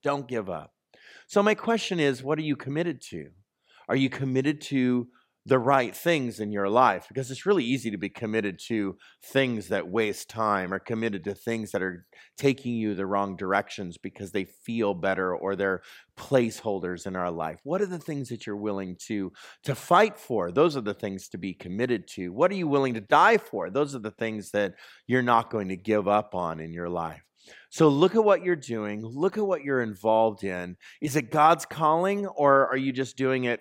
don't give up so, my question is, what are you committed to? Are you committed to the right things in your life? Because it's really easy to be committed to things that waste time, or committed to things that are taking you the wrong directions because they feel better or they're placeholders in our life. What are the things that you're willing to, to fight for? Those are the things to be committed to. What are you willing to die for? Those are the things that you're not going to give up on in your life. So, look at what you're doing. Look at what you're involved in. Is it God's calling or are you just doing it